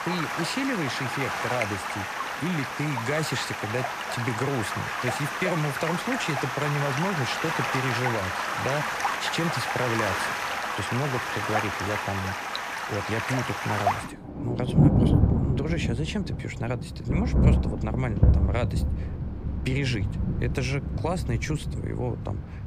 ты усиливаешь эффект радости или ты гасишься, когда тебе грустно. То есть и в первом, и во втором случае это про невозможность что-то переживать, да? С чем-то справляться. То есть много кто говорит, я там вот, я пью только на радостях. Ну, разумно вопрос. Ну, дружище, а зачем ты пьешь на радость? Ты не можешь просто вот нормально там радость пережить? Это же классное чувство, его там